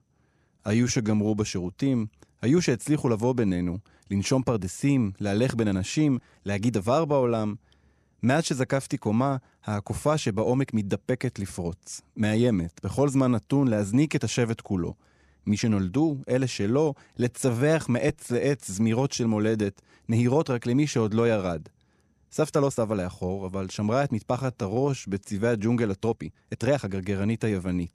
היו שגמרו בשירותים, היו שהצליחו לבוא בינינו, לנשום פרדסים, להלך בין אנשים, להגיד דבר בעולם. מאז שזקפתי קומה, העקופה שבעומק מתדפקת לפרוץ, מאיימת, בכל זמן נתון, להזניק את השבט כולו. מי שנולדו, אלה שלא, לצווח מעץ לעץ זמירות של מולדת, נהירות רק למי שעוד לא ירד. סבתא לא סבה לאחור, אבל שמרה את מטפחת הראש בצבעי הג'ונגל הטרופי, את ריח הגרגרנית